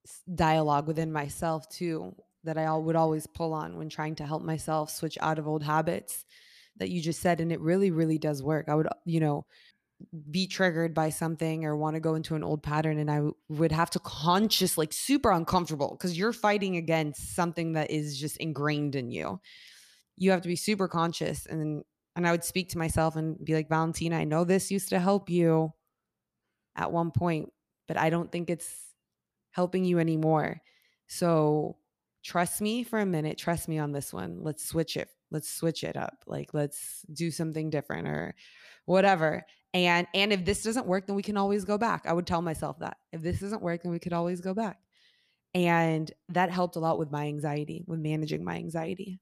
dialogue within myself too. That I would always pull on when trying to help myself switch out of old habits that you just said and it really really does work. I would, you know, be triggered by something or want to go into an old pattern and I w- would have to conscious like super uncomfortable cuz you're fighting against something that is just ingrained in you. You have to be super conscious and then, and I would speak to myself and be like Valentina, I know this used to help you at one point, but I don't think it's helping you anymore. So, trust me for a minute, trust me on this one. Let's switch it. Let's switch it up. Like let's do something different or whatever. And and if this doesn't work, then we can always go back. I would tell myself that. If this doesn't work, then we could always go back. And that helped a lot with my anxiety, with managing my anxiety.